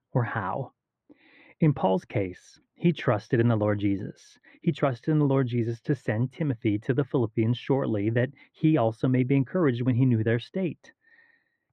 or how. In Paul's case, he trusted in the Lord Jesus. He trusted in the Lord Jesus to send Timothy to the Philippians shortly that he also may be encouraged when he knew their state.